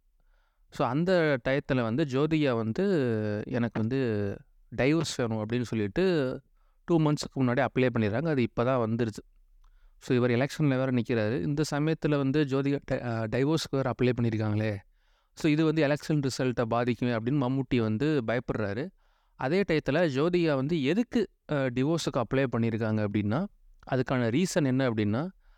so அந்த டயத்தில் வந்து ஜோதியா வந்து எனக்கு வந்து டைவோர்ஸ் வேணும் அப்படின்னு சொல்லிட்டு டூ மந்த்ஸுக்கு முன்னாடி அப்ளை பண்ணிடுறாங்க அது இப்போ தான் வந்துடுச்சு ஸோ இவர் எலெக்ஷனில் வேறு நிற்கிறாரு இந்த சமயத்தில் வந்து ஜோதிகா டைவோர்ஸுக்கு வேறு அப்ளை பண்ணியிருக்காங்களே ஸோ இது வந்து எலெக்ஷன் ரிசல்ட்டை பாதிக்குமே அப்படின்னு மம்முட்டி வந்து பயப்படுறாரு அதே டயத்தில் ஜோதியா வந்து எதுக்கு டிவோர்ஸுக்கு அப்ளை பண்ணியிருக்காங்க அப்படின்னா அதுக்கான ரீசன் என்ன